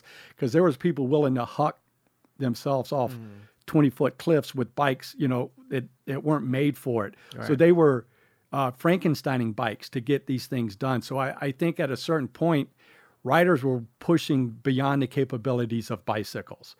there was people willing to huck themselves off 20 mm. foot cliffs with bikes, you know, that, that weren't made for it. Right. So they were uh, Frankensteining bikes to get these things done. So I, I think at a certain point riders were pushing beyond the capabilities of bicycles.